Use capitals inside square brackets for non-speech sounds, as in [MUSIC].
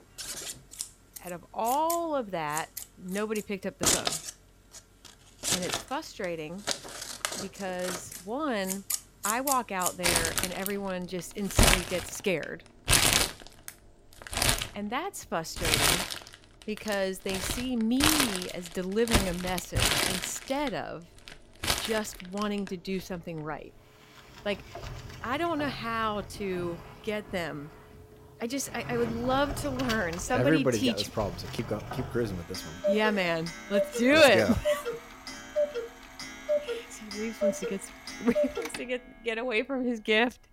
out of all of that, nobody picked up the phone, and it's frustrating. Because one, I walk out there and everyone just instantly gets scared, and that's frustrating because they see me as delivering a message instead of just wanting to do something right. Like I don't know how to get them. I just I, I would love to learn. Somebody Everybody's teach problems. So keep go- keep cruising with this one. Yeah, man, let's do let's it. Go. [LAUGHS] See, Reeves wants to get Reeves wants to get, get away from his gift.